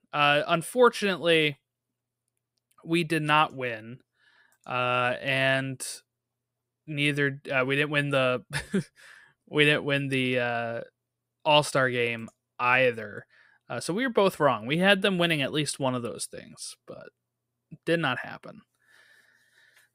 unfortunately, we did not win, uh, and neither uh, we didn't win the we didn't win the uh, all star game either. Uh, so we were both wrong. We had them winning at least one of those things, but it did not happen.